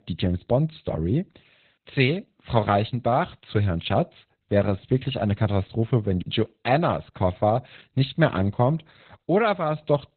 die James Bond-Story. C. Frau Reichenbach zu Herrn Schatz. Wäre es wirklich eine Katastrophe, wenn Joannas Koffer nicht mehr ankommt? Oder war es doch